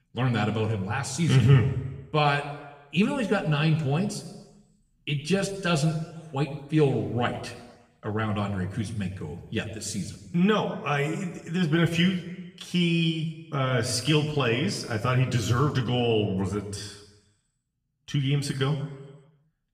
learned that about him last season. Mm-hmm. But even though he's got nine points, it just doesn't quite feel right around Andre Kuzmenko yet this season. No, I, there's been a few key uh, skill plays. I thought he deserved a goal, was it two games ago?